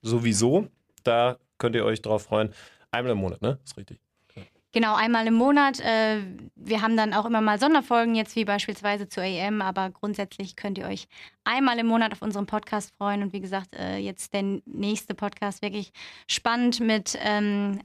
sowieso. Da könnt ihr euch drauf freuen. Einmal im Monat, ne? Ist richtig. Genau einmal im Monat. Wir haben dann auch immer mal Sonderfolgen jetzt wie beispielsweise zu AM, aber grundsätzlich könnt ihr euch einmal im Monat auf unseren Podcast freuen und wie gesagt jetzt der nächste Podcast wirklich spannend mit